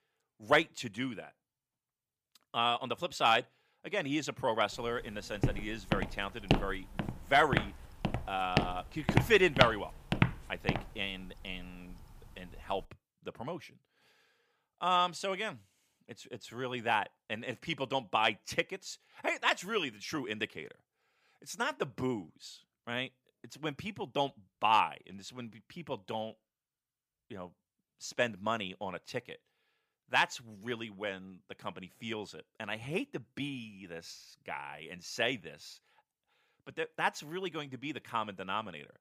right to do that. Uh, on the flip side, again, he is a pro wrestler in the sense that he is very talented and very, very uh, could, could fit in very well. I think and and and help the promotion. Um, so again. It's, it's really that and if people don't buy tickets hey that's really the true indicator it's not the booze right it's when people don't buy and this when people don't you know spend money on a ticket that's really when the company feels it and i hate to be this guy and say this but that, that's really going to be the common denominator